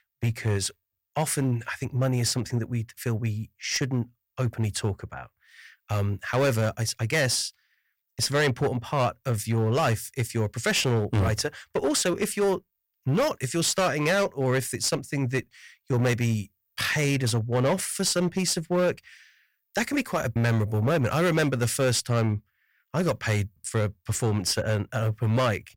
because often I think money is something that we feel we shouldn't openly talk about. Um, however, I, I guess it's a very important part of your life if you're a professional mm. writer, but also if you're not, if you're starting out, or if it's something that you're maybe paid as a one off for some piece of work, that can be quite a memorable moment. I remember the first time. I got paid for a performance at an open mic.